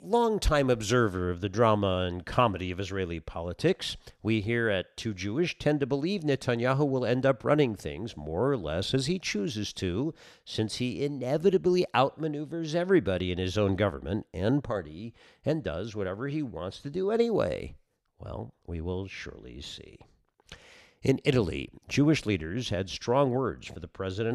longtime observer of the drama and comedy of Israeli politics, we here at Two Jewish tend to believe Netanyahu will end up running things more or less as he chooses to, since he inevitably outmaneuvers everybody in his own government and party and does whatever he wants to do anyway. Well, we will surely see. In Italy, Jewish leaders had strong words for the